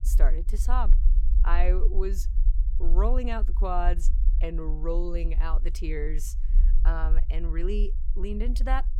started to sob. I was rolling out the quads and rolling out the tears, um, and really. Leaned into that.